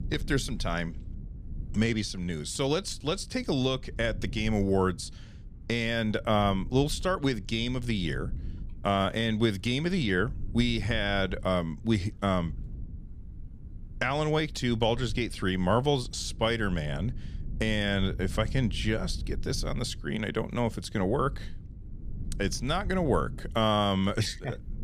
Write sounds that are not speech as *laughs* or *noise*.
if there's some time, maybe some news. So let's let's take a look at the game awards, and um, we'll start with game of the year, uh, and with game of the year. We had um, we um, Alan Wake two, Baldur's Gate three, Marvel's Spider Man, and if I can just get this on the screen, I don't know if it's going to work. It's not going to work. Um, *laughs* uh,